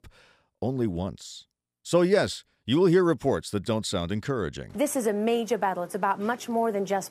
only once. So, yes, you will hear reports that don't sound encouraging. This is a major battle. It's about much more than just